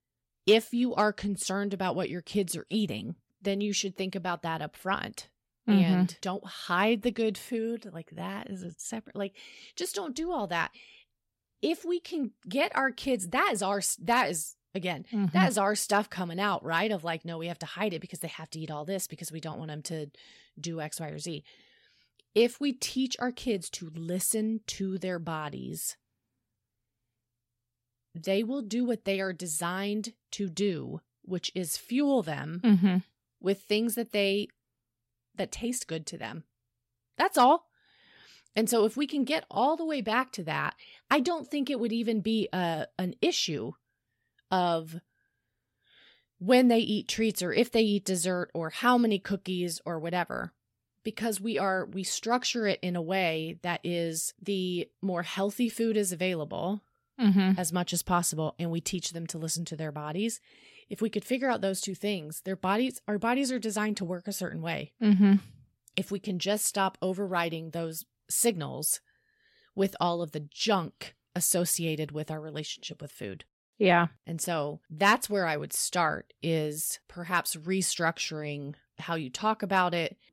if you are concerned about what your kids are eating then you should think about that up front Mm-hmm. and don't hide the good food like that is a separate like just don't do all that if we can get our kids that is our that is again mm-hmm. that is our stuff coming out right of like no we have to hide it because they have to eat all this because we don't want them to do x y or z if we teach our kids to listen to their bodies they will do what they are designed to do which is fuel them mm-hmm. with things that they that tastes good to them that's all and so if we can get all the way back to that i don't think it would even be a an issue of when they eat treats or if they eat dessert or how many cookies or whatever because we are we structure it in a way that is the more healthy food is available Mm-hmm. As much as possible, and we teach them to listen to their bodies. If we could figure out those two things, their bodies, our bodies are designed to work a certain way. Mm-hmm. If we can just stop overriding those signals with all of the junk associated with our relationship with food. Yeah. And so that's where I would start is perhaps restructuring how you talk about it,